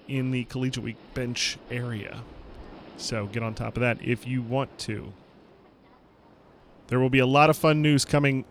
in the Collegiate Week bench area. So get on top of that if you want to. There will be a lot of fun news coming